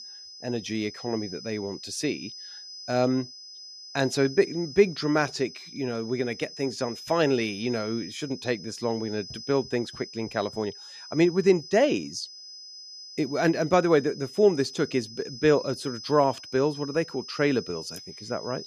energy economy that they want to see. Um, and so, big, big dramatic, you know, we're going to get things done finally, you know, it shouldn't take this long. We're going to build things quickly in California. I mean, within days, it, and, and by the way, the, the form this took is bill uh, sort of draft bills. What are they called? Trailer bills, I think. Is that